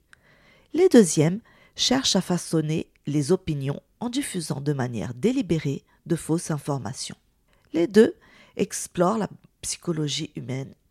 les deuxièmes cherchent à façonner les opinions en diffusant de manière délibérée de fausses informations. Les deux explorent la psychologie humaine